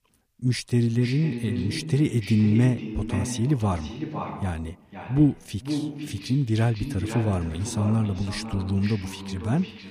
müşterilerin müşteri edinme potansiyeli var mı? Yani bu fikir, fikrin viral bir tarafı var mı? İnsanlarla buluşturduğumda bu fikri ben